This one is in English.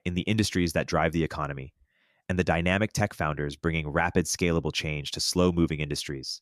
in the industries that drive the economy, and the dynamic tech founders bringing rapid, scalable change to slow-moving